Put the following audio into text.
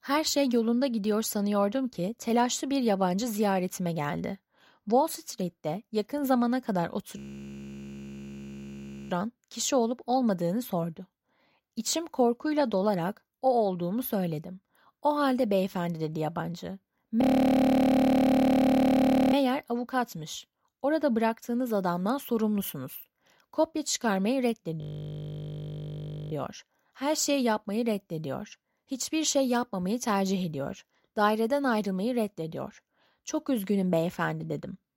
Her şey yolunda gidiyor sanıyordum ki telaşlı bir yabancı ziyaretime geldi. Wall Street'te yakın zamana kadar oturan kişi olup olmadığını sordu. İçim korkuyla dolarak o olduğumu söyledim. "O halde beyefendi," dedi yabancı. "Meyer avukatmış. Orada bıraktığınız adamdan sorumlusunuz." Kopya çıkarmayı reddediyor her şeyi yapmayı reddediyor. Hiçbir şey yapmamayı tercih ediyor. Daireden ayrılmayı reddediyor. Çok üzgünüm beyefendi dedim.